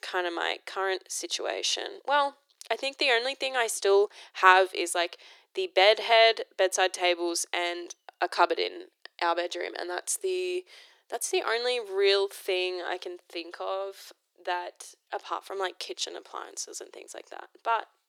kind of my current situation. Well, I think the only thing I still have is like the bed head, bedside tables and a cupboard in our bedroom and that's the that's the only real thing I can think of that Apart from like kitchen appliances and things like that. But